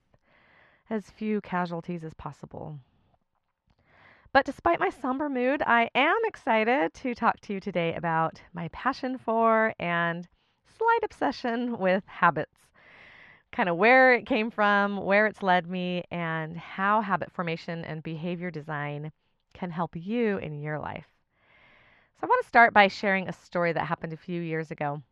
as few casualties as possible. But despite my somber mood, I am excited to talk to you today about my passion for and slight obsession with habits. Kind of where it came from, where it's led me, and how habit formation and behavior design can help you in your life. So, I want to start by sharing a story that happened a few years ago.